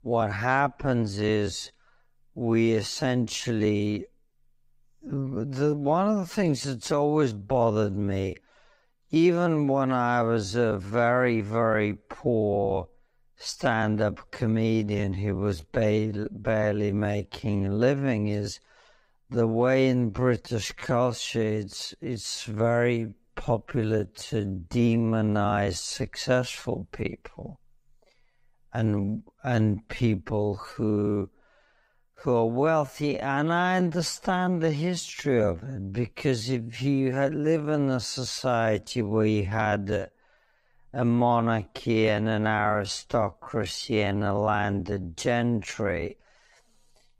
what happens is we essentially. The, one of the things that's always bothered me, even when I was a very, very poor stand up comedian who was ba- barely making a living, is the way in British culture it's, it's very popular to demonize successful people and and people who. Who are wealthy, and I understand the history of it because if you had live in a society where you had a, a monarchy and an aristocracy and a landed gentry,